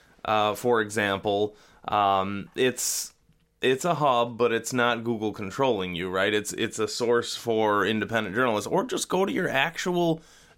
uh, for example. Um, it's it's a hub, but it's not Google controlling you, right? It's it's a source for independent journalists. Or just go to your actual